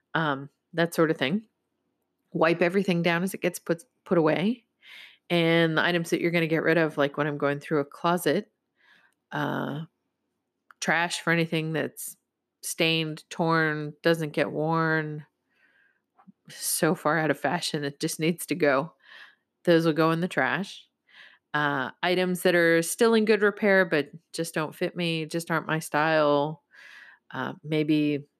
Um that sort of thing. Wipe everything down as it gets put put away. And the items that you're going to get rid of, like when I'm going through a closet, uh trash for anything that's stained torn doesn't get worn so far out of fashion it just needs to go those will go in the trash uh items that are still in good repair but just don't fit me just aren't my style uh maybe